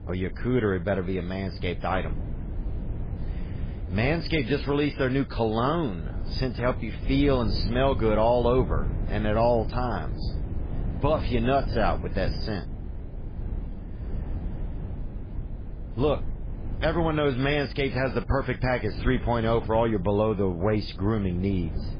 or your cooter it better be a manscaped item manscaped just released their new cologne sent to help you feel and smell good all over and at all times buff your nuts out with that scent look Everyone knows Manscaped has the perfect package 3.0 for all your below the waist grooming needs.